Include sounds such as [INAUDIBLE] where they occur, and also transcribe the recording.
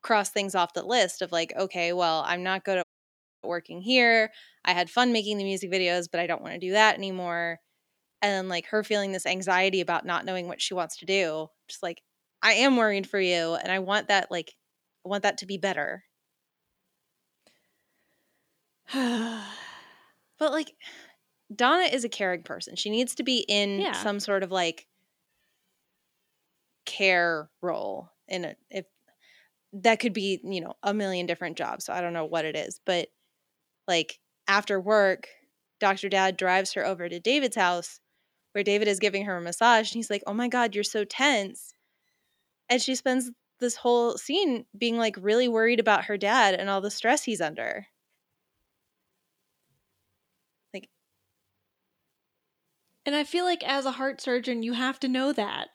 cross things off the list of like okay well I'm not good at working here I had fun making the music videos but I don't want to do that anymore and then like her feeling this anxiety about not knowing what she wants to do just like I am worried for you and I want that like I want that to be better [SIGHS] but like Donna is a caring person she needs to be in yeah. some sort of like care role in a if that could be you know a million different jobs so i don't know what it is but like after work dr dad drives her over to david's house where david is giving her a massage and he's like oh my god you're so tense and she spends this whole scene being like really worried about her dad and all the stress he's under like and i feel like as a heart surgeon you have to know that